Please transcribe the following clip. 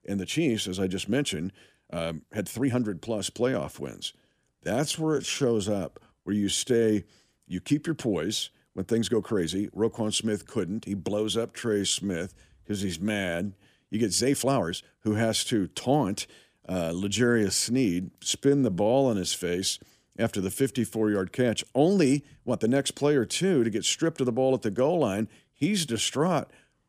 And the Chiefs, as I just mentioned, um, had 300 plus playoff wins. That's where it shows up. Where you stay, you keep your poise when things go crazy. Roquan Smith couldn't; he blows up Trey Smith because he's mad. You get Zay Flowers who has to taunt, uh, luxurious Sneed, spin the ball in his face after the 54-yard catch. Only what the next player to to get stripped of the ball at the goal line? He's distraught.